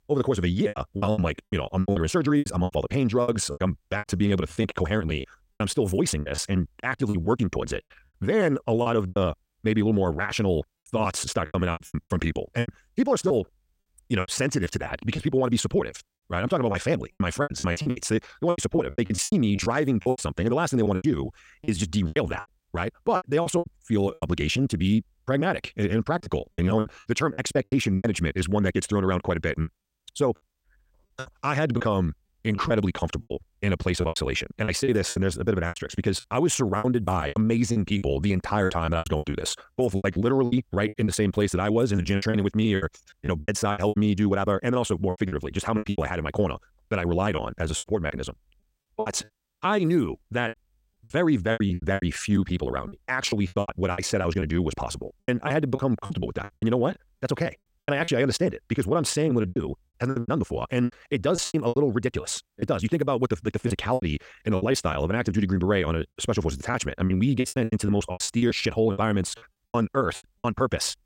over the course of a year while i'm like i'm you know i'm no longer in surgeries i'm off all the pain drugs like i'm back to being able to think coherently and i'm still voicing this and actively working towards it then a lot of the maybe a little more rational thoughts start coming out from from people and People are still, you know, sensitive to that because people want to be supportive, right? I'm talking about my family and my friends and my teammates. They they want to be supportive and they can see me driving towards something. And the last thing they want to do is just derail that, right? But they also feel an obligation to be pragmatic and, and practical. And you know, and the term expectation management is one that gets thrown around quite a bit. And so I had to become Incredibly comfortable in a place of isolation. And I say this, and there's a bit of an asterisk because I was surrounded by amazing people the entire time that I was going through this, both like literally right in the same place that I was in the gym training with me or, you know, bedside helping me do whatever. And then also more figuratively, just how many people I had in my corner that I relied on as a support mechanism. But I knew that. Very, very, very few people around me actually thought what I said I was going to do was possible, and I had to become comfortable with that. And you know what? That's okay. And I actually I understand it because what I'm saying I'm going to do has never been done before, and it does seem a little ridiculous. It does. You think about what the like the physicality and the lifestyle of an active Judy Green beret on a special forces detachment. I mean, we get sent into the most austere shithole environments on Earth. On purpose,